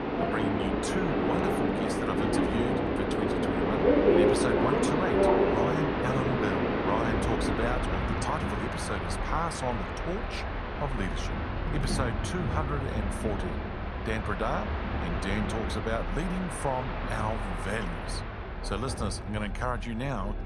I'm bringing you two wonderful guests that I've interviewed for 2021 in episode 128 ryan allen bill ryan talks about or well, the title of the episode is pass on the torch of leadership episode 240 dan pradar and dan talks about leading from our values so listeners i'm going to encourage you now